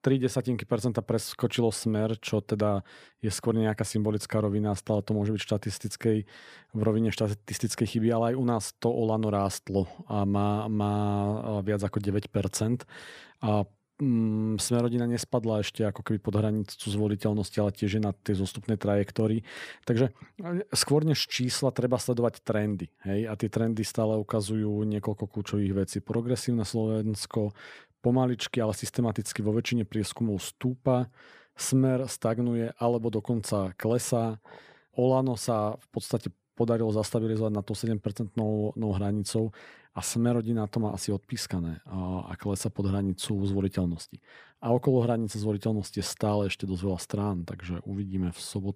3 desatinky percenta preskočilo smer, čo teda je skôr nejaká symbolická rovina, stále to môže byť v štatistickej, v rovine štatistickej chyby, ale aj u nás to Olano rástlo a má, má viac ako 9 A mm, rodina nespadla ešte ako keby pod hranicu zvoliteľnosti, ale tiež je na tie zostupné trajektóry. Takže skôr z čísla treba sledovať trendy. Hej? A tie trendy stále ukazujú niekoľko kľúčových vecí. Progresívne Slovensko pomaličky, ale systematicky vo väčšine prieskumov stúpa, smer stagnuje alebo dokonca klesá. Olano sa v podstate Podarilo zastabilizovať na to 7-percentnou hranicou a sme rodina to má asi odpískané a, a klesa pod hranicu zvoriteľnosti. A okolo hranice zvoriteľnosti je stále ešte dosť veľa strán, takže uvidíme v